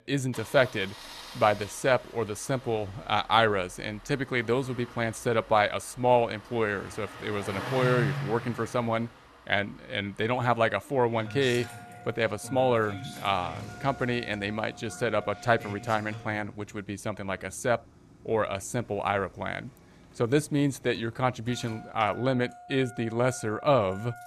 isn't affected. By the SEP or the SIMPLE uh, IRAs, and typically those would be plans set up by a small employer. So if there was an employer if you're working for someone, and and they don't have like a 401k, but they have a smaller uh, company, and they might just set up a type of retirement plan, which would be something like a SEP or a SIMPLE IRA plan. So this means that your contribution uh, limit is the lesser of.